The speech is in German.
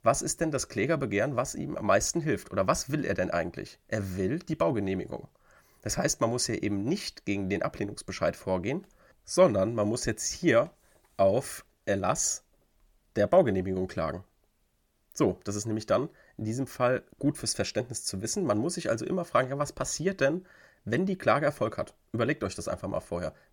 Was ist denn das Klägerbegehren, was ihm am meisten hilft? Oder was will er denn eigentlich? Er will die Baugenehmigung. Das heißt, man muss hier eben nicht gegen den Ablehnungsbescheid vorgehen, sondern man muss jetzt hier auf Erlass der Baugenehmigung klagen. So, das ist nämlich dann in diesem Fall gut fürs Verständnis zu wissen. Man muss sich also immer fragen, ja, was passiert denn, wenn die Klage Erfolg hat? Überlegt euch das einfach mal vorher.